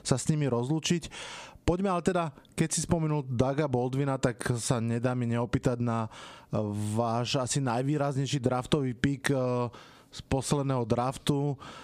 sa s nimi rozlučiť. Poďme ale teda, keď si spomenul Daga Boldvina, tak sa nedá mi neopýtať na váš asi najvýraznejší draftový pick z posledného draftu,